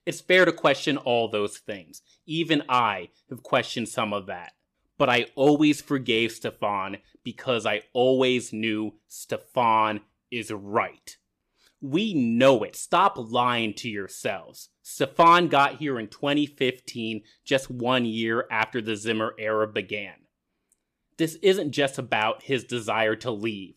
It's fair to question all those things. Even I have questioned some of that. But I always forgave Stefan, because I always knew Stefan is right. We know it. Stop lying to yourselves. Stefan got here in 2015, just one year after the Zimmer era began. This isn't just about his desire to